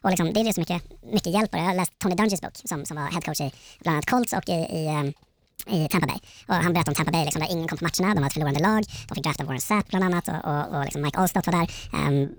Och liksom, det är så mycket, mycket hjälp. Och jag har läst Tony Dungys bok som, som var head coach i bland annat Colts och i, i, um, i Tampa Bay. Och han berättade om Tampa Bay liksom, där ingen kom på matcherna. De var ett förlorande lag. De fick draft av Warren Sapp bland annat. Och, och, och liksom Mike Allstott var där. Um,